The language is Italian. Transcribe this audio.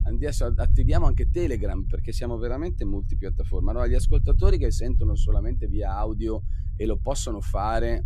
Adesso attiviamo anche Telegram perché siamo veramente allora no? Gli ascoltatori che sentono solamente via audio e lo possono fare